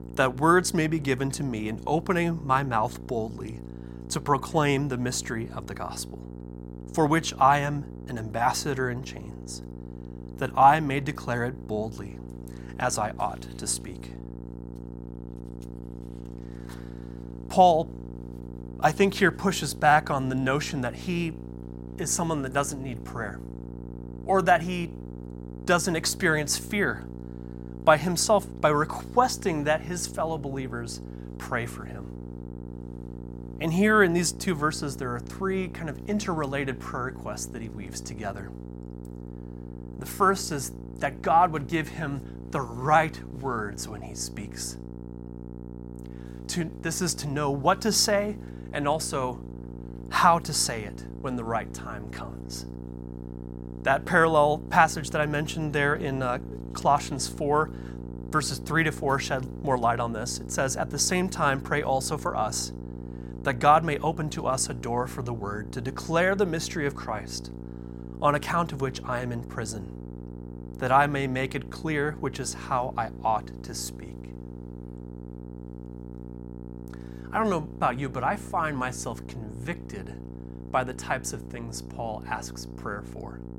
that words may be given to me in opening my mouth boldly to proclaim the mystery of the gospel, for which I am an ambassador in chains, that I may declare it boldly. As I ought to speak. Paul, I think, here pushes back on the notion that he is someone that doesn't need prayer or that he doesn't experience fear by himself, by requesting that his fellow believers pray for him. And here in these two verses, there are three kind of interrelated prayer requests that he weaves together. The first is that God would give him. The right words when he speaks. To, this is to know what to say and also how to say it when the right time comes. That parallel passage that I mentioned there in uh, Colossians 4, verses 3 to 4, shed more light on this. It says, At the same time, pray also for us that God may open to us a door for the word to declare the mystery of Christ, on account of which I am in prison. That I may make it clear which is how I ought to speak. I don't know about you, but I find myself convicted by the types of things Paul asks prayer for.